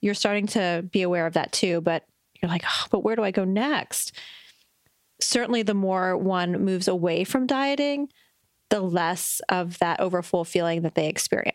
you're starting to be aware of that too, but you're like, oh, but where do I go next? Certainly, the more one moves away from dieting, the less of that overfull feeling that they